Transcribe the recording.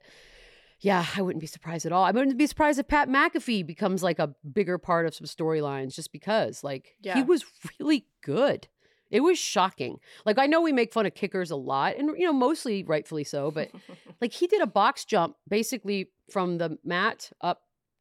yeah, I wouldn't be surprised at all. I wouldn't be surprised if Pat McAfee becomes like a bigger part of some storylines just because, like, yeah. he was really good. It was shocking. Like, I know we make fun of kickers a lot and, you know, mostly rightfully so, but like, he did a box jump basically from the mat up